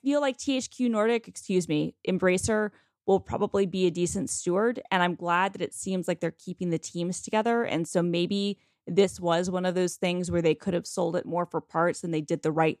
feel like THQ Nordic, excuse me, Embracer will probably be a decent steward, and I'm glad that it seems like they're keeping the teams together. And so maybe this was one of those things where they could have sold it more for parts, and they did the right